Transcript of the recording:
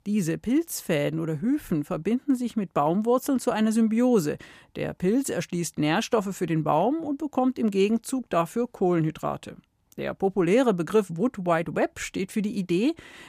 Diese Pilzfäden oder Hyphen verbinden sich mit Baumwurzeln zu einer Symbiose. Der Pilz erschließt Nährstoffe für den Baum und bekommt im Gegenzug dafür Kohlenhydrate. Der populäre Begriff Wood Wide Web steht für die Idee,